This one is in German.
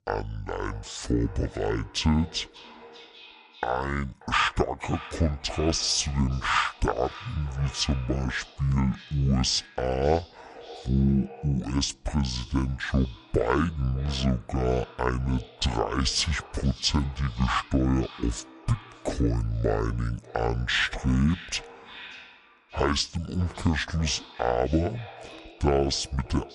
vorbereitet. Ein starker Kontrast zu den Staaten wie zum Beispiel USA, wo US-Präsident Joe Biden sogar eine 30-prozentige Steuer auf Bitcoin-Mining anstrebt, heißt im Umkehrschluss aber, dass mit der